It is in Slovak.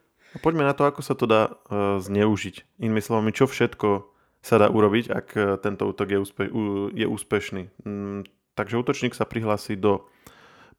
Poďme na to, ako sa to dá zneužiť. Inými slovami, čo všetko? sa dá urobiť, ak tento útok je, úspe, je úspešný. Takže útočník sa prihlási do